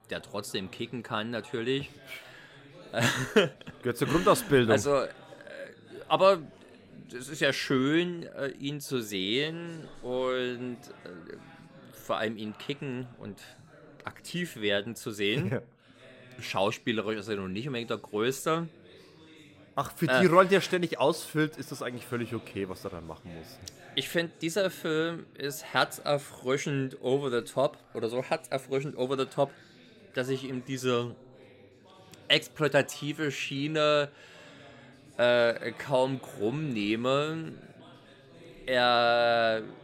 der trotzdem kicken kann, natürlich. Gehört zur Grundausbildung. Also, äh, aber es ist ja schön, äh, ihn zu sehen und äh, vor allem ihn kicken und aktiv werden zu sehen. Ja. Schauspielerisch ist er noch nicht unbedingt der größte. Ach, für die Rolle, die er ständig ausfüllt, ist das eigentlich völlig okay, was er dann machen muss. Ich finde, dieser Film ist herzerfrischend over the top. Oder so herzerfrischend over the top, dass ich ihm diese exploitative Schiene äh, kaum krumm nehme. Er